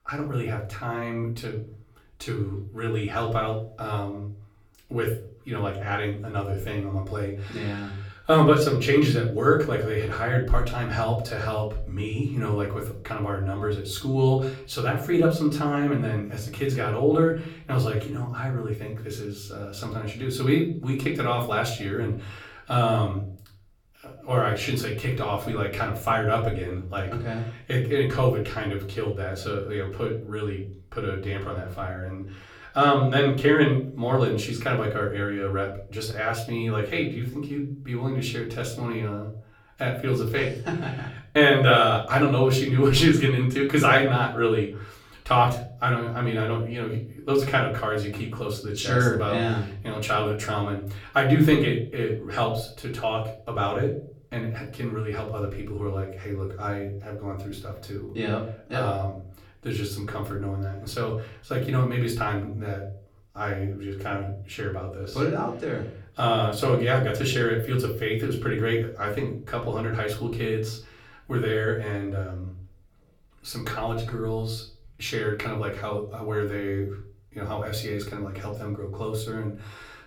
I don't really have time to to really help out um, with you know like adding another thing on my plate, yeah. Um, but some changes at work, like they had hired part-time help to help me, you know, like with kind of our numbers at school. So that freed up some time. And then as the kids got older, and I was like, you know, I really think this is uh, something I should do. So we we kicked it off last year, and um, or I shouldn't say kicked off. We like kind of fired up again. Like okay, it, and COVID kind of killed that. So you know, put really put a damper on that fire and. Um, then Karen Moreland, she's kind of like our area rep just asked me like, Hey, do you think you'd be willing to share a testimony, uh, at fields of faith? and, uh, I don't know if she knew what she was getting into. Cause I had not really talked. I don't, I mean, I don't, you know, those are kind of cards you keep close to the chest sure, about, yeah. you know, childhood trauma. And I do think it, it helps to talk about it and it can really help other people who are like, Hey, look, I have gone through stuff too. Yep. yep. Um, there's just some comfort knowing that and so it's like you know what maybe it's time that i just kind of share about this put it out there uh, so yeah i got to share it fields of faith it was pretty great i think a couple hundred high school kids were there and um, some college girls shared kind of like how where they you know how fca is kind of like helped them grow closer and